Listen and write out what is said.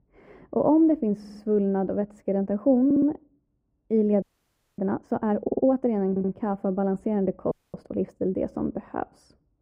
Och om det finns svullnad och vätskedentration i lederna så är återigen en kafa balanserande kost och livsstil det som behövs.